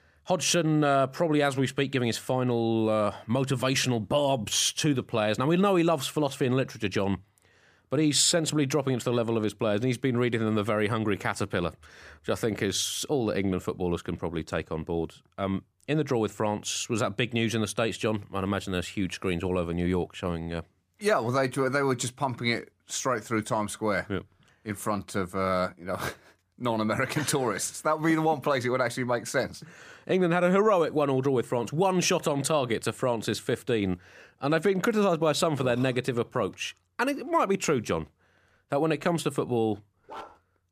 Hodgson, uh, probably as we speak, giving his final uh, motivational barbs to the players. Now, we know he loves philosophy and literature, John, but he's sensibly dropping into the level of his players and he's been reading them The Very Hungry Caterpillar, which I think is all that England footballers can probably take on board. Um, in the draw with France, was that big news in the States, John? I'd imagine there's huge screens all over New York showing. Uh, yeah, well, they they were just pumping it straight through Times Square yep. in front of, uh, you know, non-American tourists. That would be the one place it would actually make sense. England had a heroic one-all draw with France. One shot on target to France's 15. And they've been criticised by some for their negative approach. And it might be true, John, that when it comes to football,